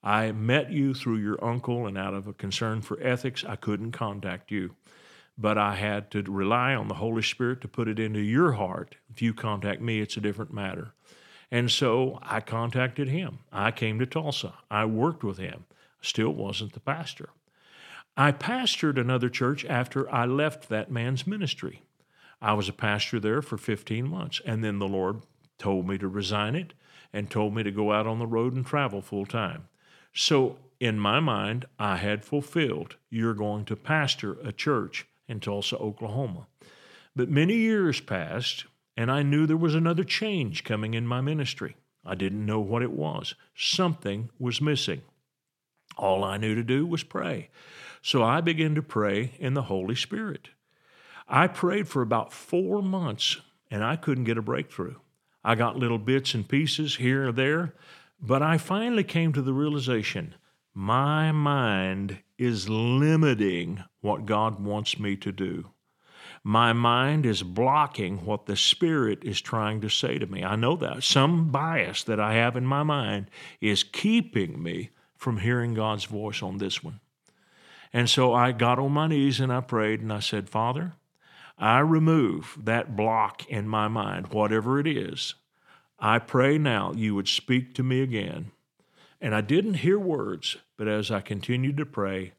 I met you through your uncle and out of a concern for ethics, I couldn't contact you but i had to rely on the holy spirit to put it into your heart if you contact me it's a different matter and so i contacted him i came to tulsa i worked with him still wasn't the pastor i pastored another church after i left that man's ministry i was a pastor there for fifteen months and then the lord told me to resign it and told me to go out on the road and travel full time so in my mind i had fulfilled you're going to pastor a church in tulsa oklahoma but many years passed and i knew there was another change coming in my ministry i didn't know what it was something was missing all i knew to do was pray so i began to pray in the holy spirit. i prayed for about four months and i couldn't get a breakthrough i got little bits and pieces here and there but i finally came to the realization. My mind is limiting what God wants me to do. My mind is blocking what the Spirit is trying to say to me. I know that. Some bias that I have in my mind is keeping me from hearing God's voice on this one. And so I got on my knees and I prayed and I said, Father, I remove that block in my mind, whatever it is. I pray now you would speak to me again. And I didn't hear words, but as I continued to pray,